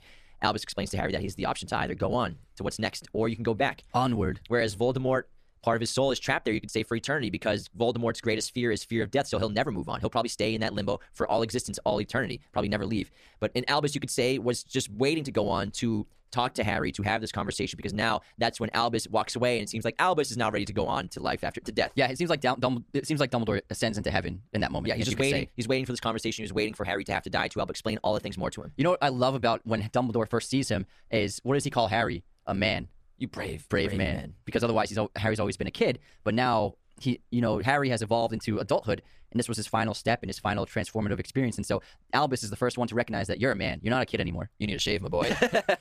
Albus explains to Harry that he's the option to either go on to what's next, or you can go back. Onward. Whereas Voldemort part of his soul is trapped there you could say for eternity because Voldemort's greatest fear is fear of death so he'll never move on he'll probably stay in that limbo for all existence all eternity probably never leave but in Albus you could say was just waiting to go on to talk to Harry to have this conversation because now that's when Albus walks away and it seems like Albus is now ready to go on to life after to death yeah it seems like down it seems like Dumbledore ascends into heaven. In that moment, yeah, he's just waiting. He's waiting for this conversation. He was waiting for Harry to have to die to help explain all the things more to him. You know what I love about when Dumbledore first sees him is what does he call Harry? A man. You brave, brave brave man. man. Because otherwise, he's Harry's always been a kid, but now he, you know, Harry has evolved into adulthood, and this was his final step and his final transformative experience, and so. Albus is the first one to recognize that you're a man. You're not a kid anymore. You need a shave, my boy.